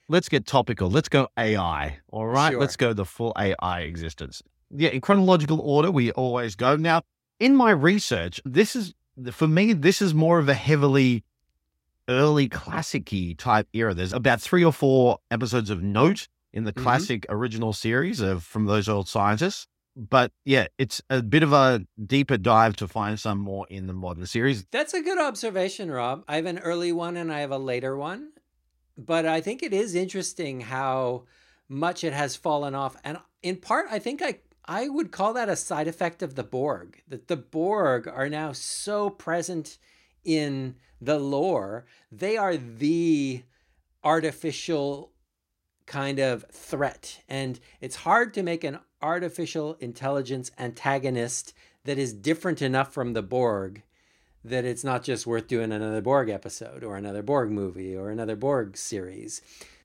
Let's get topical. Let's go AI. All right, sure. let's go the full AI existence. Yeah, in chronological order, we always go. Now, in my research, this is for me. This is more of a heavily early classicy type era. There's about three or four episodes of Note in the classic mm-hmm. original series of from those old scientists but yeah it's a bit of a deeper dive to find some more in the modern series that's a good observation rob i have an early one and i have a later one but i think it is interesting how much it has fallen off and in part i think i i would call that a side effect of the borg that the borg are now so present in the lore they are the artificial kind of threat and it's hard to make an artificial intelligence antagonist that is different enough from the Borg that it's not just worth doing another Borg episode or another Borg movie or another Borg series